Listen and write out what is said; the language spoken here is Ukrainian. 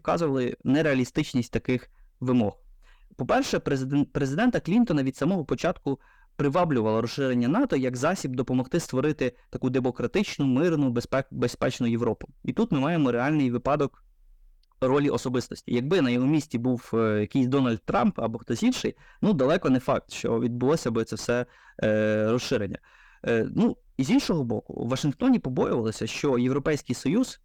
вказували нереалістичність таких вимог. По-перше, президент президента Клінтона від самого початку. Приваблювало розширення НАТО як засіб допомогти створити таку демократичну, мирну, безпек- безпечну Європу. І тут ми маємо реальний випадок ролі особистості. Якби на його місці був якийсь Дональд Трамп або хтось інший, ну далеко не факт, що відбулося би це все розширення. Ну і з іншого боку, у Вашингтоні побоювалося, що Європейський Союз.